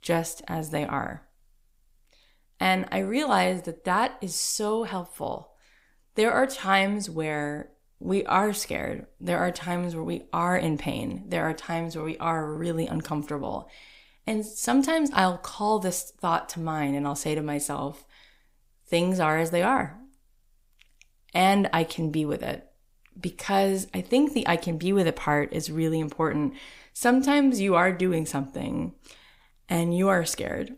just as they are. And I realized that that is so helpful. There are times where we are scared. There are times where we are in pain. There are times where we are really uncomfortable. And sometimes I'll call this thought to mind and I'll say to myself, things are as they are, and I can be with it. Because I think the I can be with it part is really important. Sometimes you are doing something and you are scared